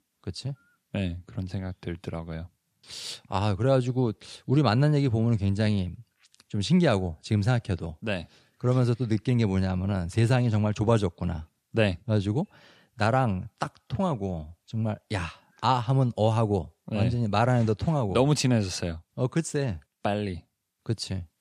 그치지 네, 그런 생각 들더라고요. 아, 그래가지고, 우리 만난 얘기 보면 굉장히 좀 신기하고, 지금 생각해도. 네. 그러면서 또 느낀 게 뭐냐면은, 세상이 정말 좁아졌구나. 네. 그래가지고, 나랑 딱 통하고, 정말, 야, 아 하면 어 하고, 네. 완전히 말안 해도 통하고. 너무 친해졌어요. 어, 글쎄. 빨리. 그치.